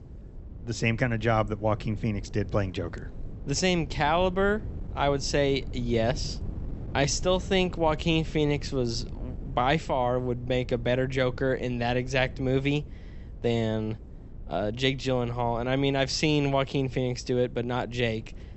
the same kind of job that Joaquin Phoenix did playing Joker? The same caliber? I would say yes. I still think Joaquin Phoenix was by far would make a better Joker in that exact movie than. Uh, Jake Gyllenhaal and I mean I've seen Joaquin Phoenix do it, but not Jake.